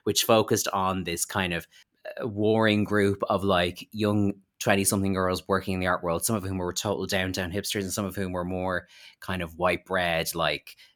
which focused on this kind of uh, warring group of like young twenty something girls working in the art world. Some of whom were total downtown hipsters, and some of whom were more kind of white bread, like